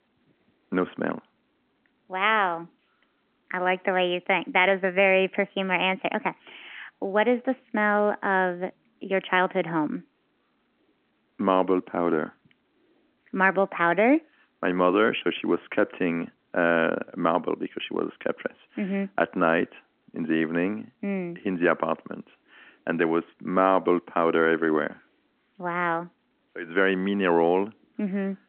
No smell. Wow. I like the way you think. That is a very perfumer answer. Okay. What is the smell of your childhood home? Marble powder. Marble powder? My mother, so she was sculpting uh, marble because she was a sculptress mm-hmm. at night, in the evening, mm. in the apartment. And there was marble powder everywhere. Wow. So it's very mineral, a